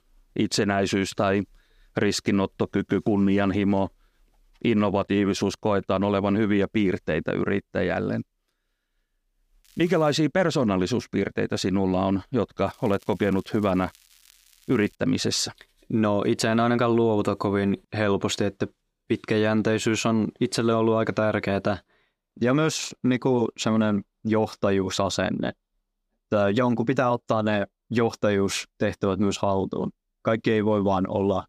itsenäisyys tai riskinottokyky, kunnianhimo, innovatiivisuus koetaan olevan hyviä piirteitä yrittäjälle. Mikälaisia persoonallisuuspiirteitä sinulla on, jotka olet kokenut hyvänä yrittämisessä? No itse en ainakaan luovuta kovin helposti, että pitkäjänteisyys on itselle ollut aika tärkeää Ja myös niin semmoinen johtajuusasenne. Jonkun pitää ottaa ne johtajuustehtävät myös haltuun. Kaikki ei voi vain olla